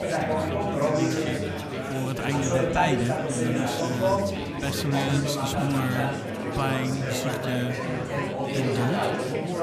ja, dat is dan ook weer een dingetje. Voor het einde der tijden. En dan is uh, pestilence, dus honger. pijn, ziekte. en dood.